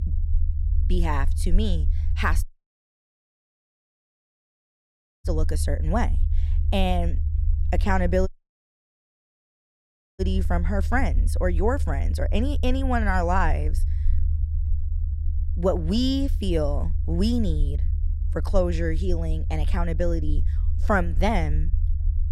behalf to me has to look a certain way and accountability from her friends or your friends or any anyone in our lives what we feel we need for closure healing and accountability from them